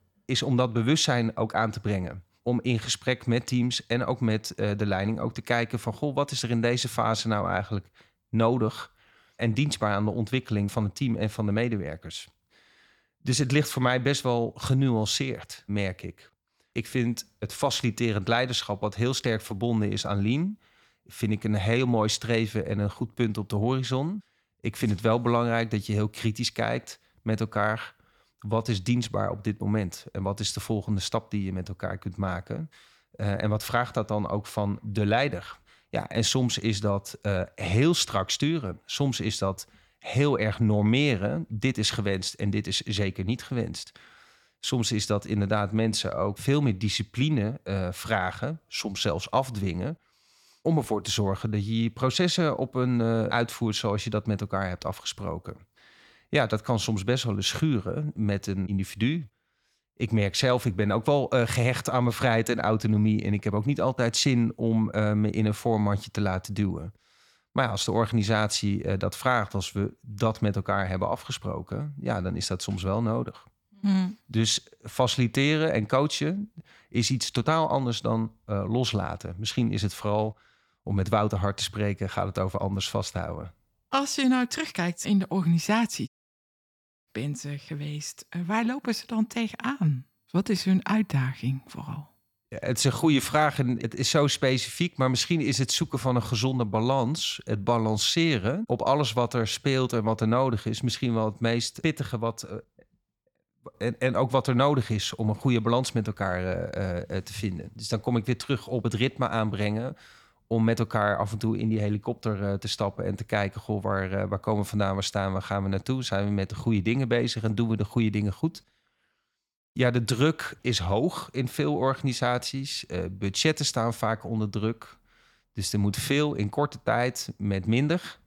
is om dat bewustzijn ook aan te brengen. Om in gesprek met teams en ook met uh, de leiding ook te kijken van. Goh, wat is er in deze fase nou eigenlijk nodig. En dienstbaar aan de ontwikkeling van het team en van de medewerkers. Dus het ligt voor mij best wel genuanceerd, merk ik. Ik vind het faciliterend leiderschap, wat heel sterk verbonden is aan Lean. Vind ik een heel mooi streven en een goed punt op de horizon. Ik vind het wel belangrijk dat je heel kritisch kijkt met elkaar. Wat is dienstbaar op dit moment? En wat is de volgende stap die je met elkaar kunt maken. Uh, en wat vraagt dat dan ook van de leider? Ja, en soms is dat uh, heel strak sturen. Soms is dat heel erg normeren. Dit is gewenst en dit is zeker niet gewenst. Soms is dat inderdaad mensen ook veel meer discipline uh, vragen. Soms zelfs afdwingen om ervoor te zorgen dat je je processen op een uh, uitvoert zoals je dat met elkaar hebt afgesproken. Ja, dat kan soms best wel eens schuren met een individu. Ik merk zelf, ik ben ook wel uh, gehecht aan mijn vrijheid en autonomie. En ik heb ook niet altijd zin om uh, me in een formatje te laten duwen. Maar ja, als de organisatie uh, dat vraagt, als we dat met elkaar hebben afgesproken, ja, dan is dat soms wel nodig. Hmm. Dus faciliteren en coachen is iets totaal anders dan uh, loslaten. Misschien is het vooral om met Wouter hard te spreken, gaat het over anders vasthouden. Als je nou terugkijkt in de organisaties bent geweest, waar lopen ze dan tegenaan? Wat is hun uitdaging vooral? Ja, het is een goede vraag en het is zo specifiek, maar misschien is het zoeken van een gezonde balans, het balanceren op alles wat er speelt en wat er nodig is, misschien wel het meest pittige wat, en, en ook wat er nodig is om een goede balans met elkaar uh, uh, te vinden. Dus dan kom ik weer terug op het ritme aanbrengen om met elkaar af en toe in die helikopter te stappen en te kijken, goh, waar, waar komen we vandaan, waar staan we, waar gaan we naartoe. Zijn we met de goede dingen bezig en doen we de goede dingen goed? Ja, de druk is hoog in veel organisaties. Uh, budgetten staan vaak onder druk. Dus er moet veel in korte tijd met minder.